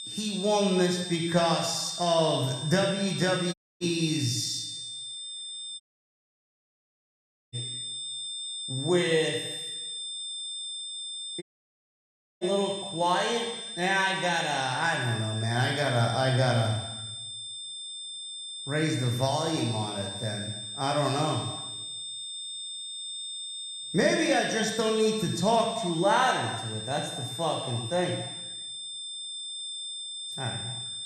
he won this because of WWE's With little quiet. I gotta. I don't know, man. I gotta. I gotta raise the volume on it. Then I don't know. Maybe I just don't need to talk too loud into it. That's the fucking thing. I don't know.